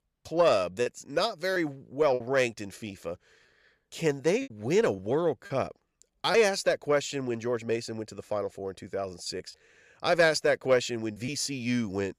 club that's not very well ranked in FIFA can they win a world cup i asked that question when George Mason went to the final 4 in 2006 i've asked that question when VCU went